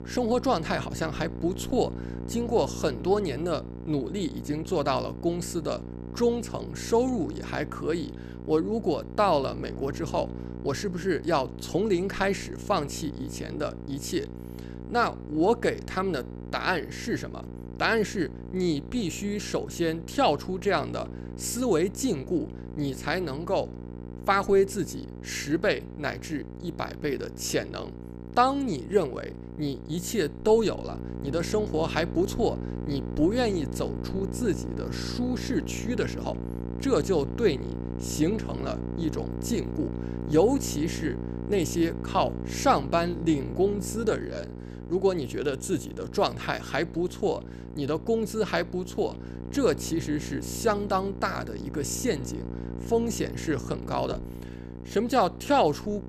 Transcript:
生活状态好像还不错，经过很多年的努力，已经做到了公司的。中层收入也还可以。我如果到了美国之后，我是不是要从零开始放弃以前的一切？那我给他们的答案是什么？答案是你必须首先跳出这样的思维禁锢，你才能够发挥自己十倍乃至一百倍的潜能。当你认为你一切都有了，你的生活还不错，你不愿意走出自己的舒适区的时候，这就对你形成了一种禁锢。尤其是那些靠上班领工资的人，如果你觉得自己的状态还不错，你的工资还不错，这其实是相当大的一个陷阱，风险是很高的。什么叫跳出